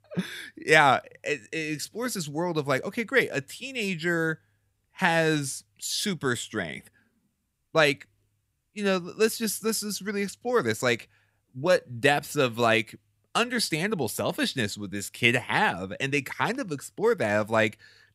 yeah. It, it explores this world of like, okay, great. A teenager has super strength. Like, you know, let's just let's just really explore this. Like, what depths of like understandable selfishness would this kid have? And they kind of explore that of like